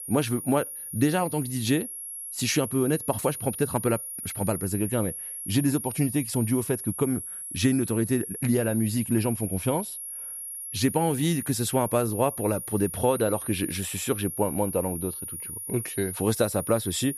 Moi, je veux, moi, déjà en tant que DJ, si je suis un peu honnête, parfois je prends peut-être un peu la, je prends pas la place de quelqu'un, mais j'ai des opportunités qui sont dues au fait que comme j'ai une autorité liée à la musique, les gens me font confiance. J'ai pas envie que ce soit un passe droit pour la pour des prods alors que je, je suis sûr que j'ai moins de talent que d'autres et tout tu vois. Ok. Faut rester à sa place aussi,